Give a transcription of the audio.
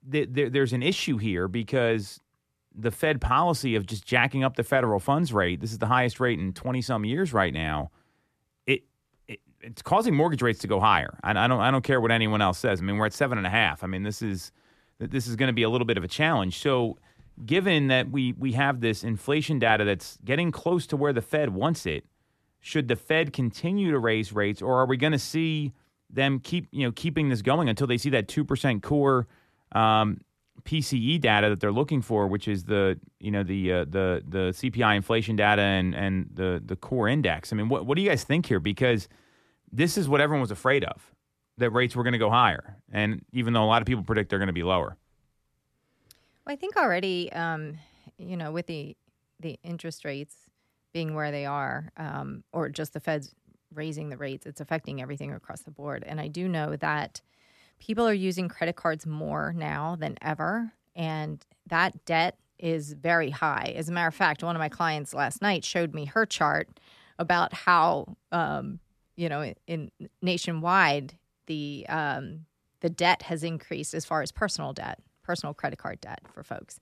it th- th- There's an issue here because. The Fed policy of just jacking up the federal funds rate—this is the highest rate in twenty-some years right now—it it, it's causing mortgage rates to go higher. I, I don't I don't care what anyone else says. I mean, we're at seven and a half. I mean, this is this is going to be a little bit of a challenge. So, given that we we have this inflation data that's getting close to where the Fed wants it, should the Fed continue to raise rates, or are we going to see them keep you know keeping this going until they see that two percent core? Um, PCE data that they're looking for, which is the you know the uh, the the CPI inflation data and and the the core index. I mean, what, what do you guys think here? Because this is what everyone was afraid of—that rates were going to go higher—and even though a lot of people predict they're going to be lower. Well, I think already, um, you know, with the the interest rates being where they are, um, or just the Fed's raising the rates, it's affecting everything across the board. And I do know that. People are using credit cards more now than ever, and that debt is very high. As a matter of fact, one of my clients last night showed me her chart about how, um, you know, in, in nationwide the um, the debt has increased as far as personal debt, personal credit card debt for folks,